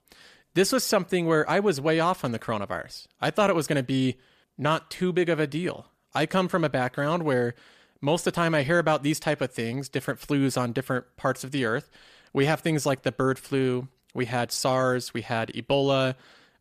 This was something where I was way off on the coronavirus, I thought it was going to be not too big of a deal. I come from a background where most of the time, I hear about these type of things, different flus on different parts of the earth. We have things like the bird flu, we had SARS, we had Ebola uh,